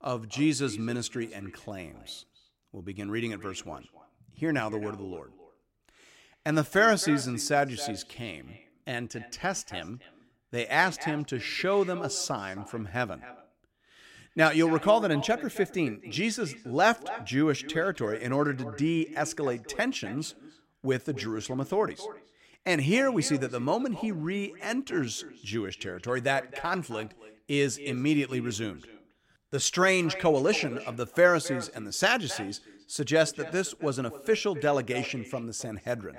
of Jesus' ministry and claims. We'll begin reading at verse 1. Hear now the word of the Lord And the Pharisees and Sadducees came, and to test him, they asked him to show them a sign from heaven. Now, you'll recall that in chapter 15, Jesus left Jewish territory in order to de escalate tensions with the Jerusalem authorities. And here we see that the moment he re enters Jewish territory, that conflict is immediately resumed. The strange coalition of the Pharisees and the Sadducees suggests that this was an official delegation from the Sanhedrin,